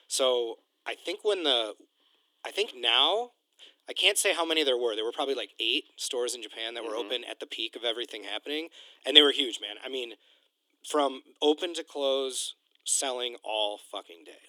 So, I think when the. I think now, I can't say how many there were. There were probably like eight stores in Japan that were mm-hmm. open at the peak of everything happening. And they were huge, man. I mean, from open to close, selling all fucking day. Wow.